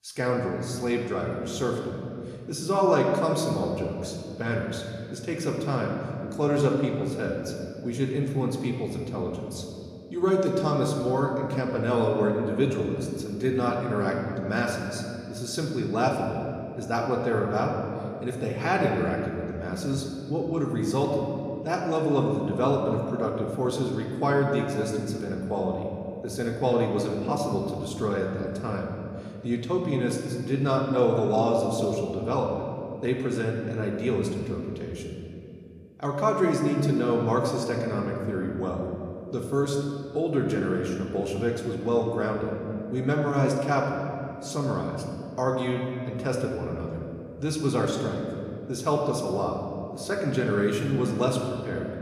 scoundrels, slave drivers, serfdom. This is all like all jokes, banners. This takes up time and clutters up people's heads. We should influence people's intelligence. You write that Thomas More and Campanella were individualists and did not interact with the masses. This is simply laughable. Is that what they're about? And if they had interacted with the masses, what would have resulted? That level of the development of productive forces required the existence of inequality. This inequality was impossible to destroy at that time. The utopianists did not know the laws of social development. They present an idealist interpretation. Our cadres need to know Marxist economic theory well. The first, Older generation of Bolsheviks was well grounded. We memorized capital, summarized, argued, and tested one another. This was our strength. This helped us a lot. The second generation was less prepared.